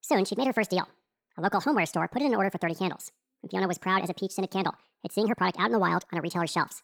Soon she'd made her first deal. A local homeware store put in an order for 30 candles. And Fiona was proud as a peach scented candle at seeing her product out in the wild on a retailer's shelves.